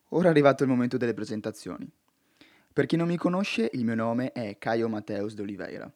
Ora è arrivato il momento delle presentazioni. Per chi non mi conosce, il mio nome è Caio Mateus d'Oliveira